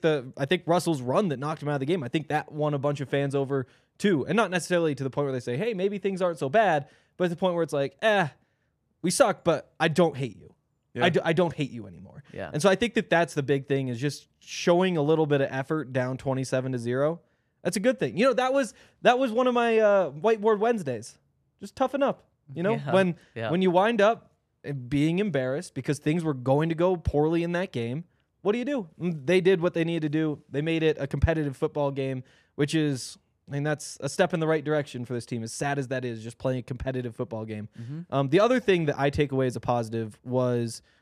the i think russell's run that knocked him out of the game i think that won a bunch of fans over too and not necessarily to the point where they say hey maybe things aren't so bad but at the point where it's like eh we suck but i don't hate you yeah. I, do, I don't hate you anymore yeah. and so i think that that's the big thing is just showing a little bit of effort down 27 to 0 that's a good thing you know that was that was one of my uh, whiteboard wednesdays just toughen up you know, yeah, when, yeah. when you wind up being embarrassed because things were going to go poorly in that game, what do you do? They did what they needed to do. They made it a competitive football game, which is, I mean, that's a step in the right direction for this team, as sad as that is, just playing a competitive football game. Mm-hmm. Um, the other thing that I take away as a positive was